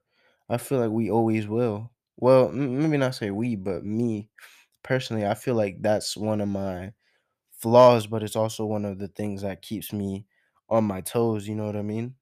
I feel like we always will well, m- maybe not say we, but me personally, I feel like that's one of my flaws, but it's also one of the things that keeps me on my toes. You know what I mean?